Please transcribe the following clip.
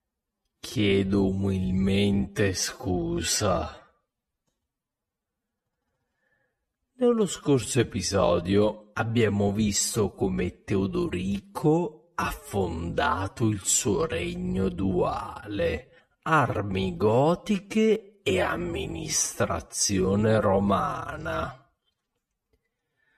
Chiedo umilmente scusa. Nello scorso episodio abbiamo visto come Teodorico ha fondato il suo regno duale, armi gotiche e amministrazione romana.